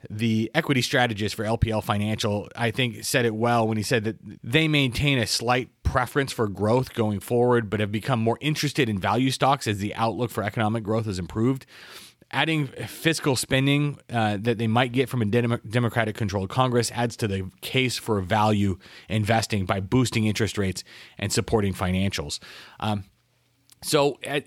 the equity strategist for LPL Financial, I think said it well when he said that they maintain a slight preference for growth going forward, but have become more interested in value stocks as the outlook for economic growth has improved. Adding fiscal spending uh, that they might get from a Democratic controlled Congress adds to the case for value investing by boosting interest rates and supporting financials. Um, so at,